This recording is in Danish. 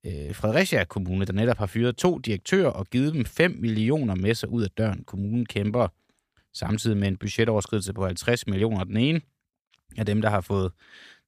øh, Fredericia Kommune, der netop har fyret to direktører og givet dem 5 millioner med sig ud af døren. Kommunen kæmper samtidig med en budgetoverskridelse på 50 millioner. Den ene af dem, der har fået